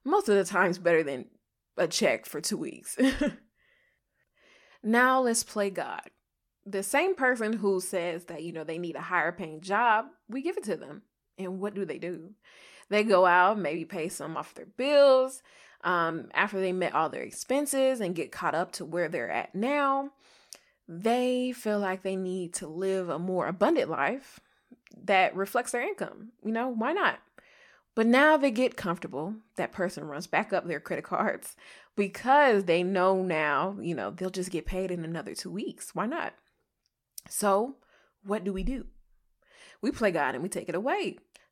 most of the times better than a check for two weeks. now, let's play God the same person who says that you know they need a higher paying job we give it to them and what do they do they go out maybe pay some off their bills um, after they met all their expenses and get caught up to where they're at now they feel like they need to live a more abundant life that reflects their income you know why not but now they get comfortable that person runs back up their credit cards because they know now you know they'll just get paid in another two weeks why not so, what do we do? We play God and we take it away.